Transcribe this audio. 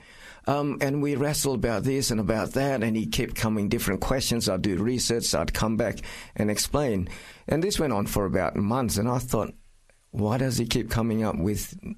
Um, and we wrestled about this and about that. And he kept coming different questions. I'd do research. I'd come back and explain. And this went on for about months. And I thought, why does he keep coming up with